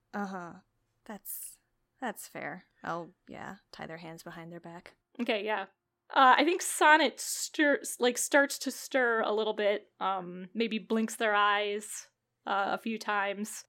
uh-huh that's that's fair. I'll yeah, tie their hands behind their back, okay, yeah, uh, I think sonnet stir like starts to stir a little bit, um maybe blinks their eyes uh a few times